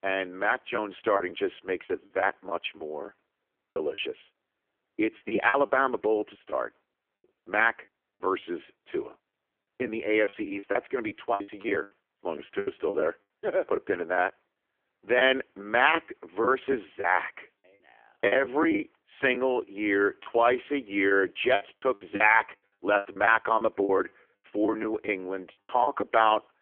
and Mac Jones starting just makes it that much more delicious. It's the Alabama Bowl to start, Mac versus Tua in the AFC East. That's going to be twice a year as long as Tua is still there. Put a pin in that. Then Mac versus Zach. Every single year, twice a year, Jets took Zach, left Mac on the board for New England. Talk about